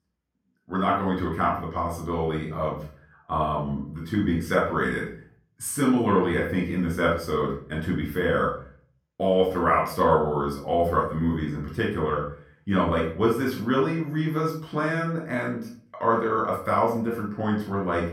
we're not going to account for the possibility of um the two being separated. Similarly, I think in this episode, and to be fair, all throughout Star Wars, all throughout the movies in particular, you know, like, was this really Riva's plan? And are there a thousand different points where, like,